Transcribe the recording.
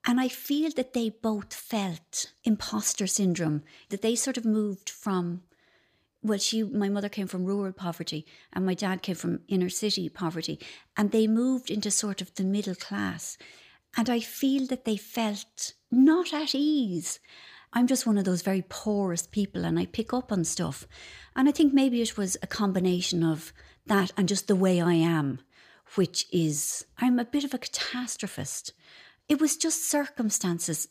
And I feel that they both felt imposter syndrome, that they sort of moved from. Well, she, my mother came from rural poverty and my dad came from inner city poverty and they moved into sort of the middle class. And I feel that they felt not at ease. I'm just one of those very poorest people and I pick up on stuff. And I think maybe it was a combination of that and just the way I am, which is I'm a bit of a catastrophist. It was just circumstances